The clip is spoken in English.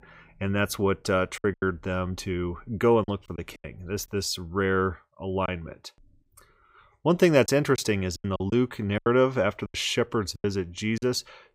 and that's what uh, triggered them to go and look for the king this this rare alignment one thing that's interesting is in the Luke narrative after the shepherd's visit Jesus